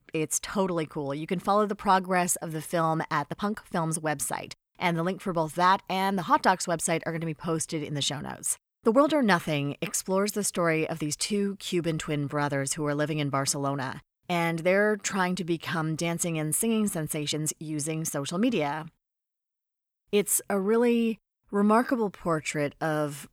it's totally cool. You can follow the progress of the film at the Punk Films website. And the link for both that and the Hot Docs website are going to be posted in the show notes. The World or Nothing explores the story of these two Cuban twin brothers who are living in Barcelona, and they're trying to become dancing and singing sensations using social media. It's a really remarkable portrait of